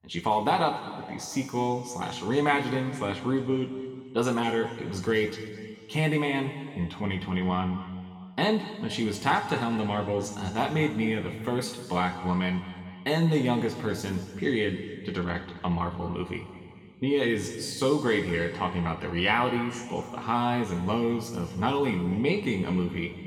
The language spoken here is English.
and she followed that up with the sequel slash reimagining slash reboot doesn't matter it was great candyman in 2021 and when she was tapped to helm the marvels uh, that made nia the first black woman and the youngest person, period, to direct a Marvel movie. Nia is so great here talking about the realities, both the highs and lows, of not only making a movie